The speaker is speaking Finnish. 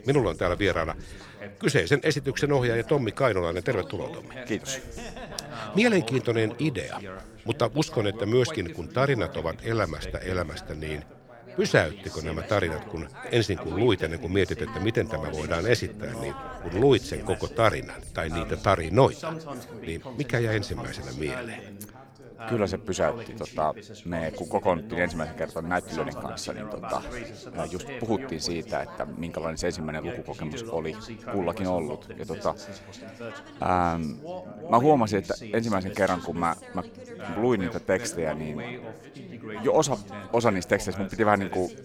minulla on täällä vieraana kyseisen esityksen ohjaaja Tommi Kainolainen. Tervetuloa Tommi. Kiitos. Mielenkiintoinen idea, mutta uskon, että myöskin kun tarinat ovat elämästä elämästä, niin pysäyttikö nämä tarinat, kun ensin kun luit ja kuin mietit, että miten tämä voidaan esittää, niin kun luit sen koko tarinan tai niitä tarinoita, niin mikä jäi ensimmäisenä mieleen? Kyllä se pysäytti. Tota, ne, kun ensimmäisen kerran näyttelyiden kanssa, niin tota... Just puhuttiin siitä, että minkälainen se ensimmäinen lukukokemus oli kullakin ollut. Ja tota, ää, mä huomasin, että ensimmäisen kerran kun mä, mä luin niitä tekstejä, niin jo osa osa niistä teksteistä mun piti vähän niin kuin